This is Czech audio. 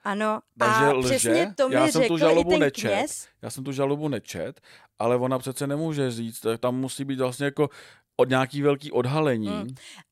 Ano. A a lže. přesně to mi Já řekl jsem tu žalobu i ten nečet. Kněz. Já jsem tu žalobu nečet, ale ona přece nemůže říct, tam musí být vlastně jako od nějaký velký odhalení. Hmm.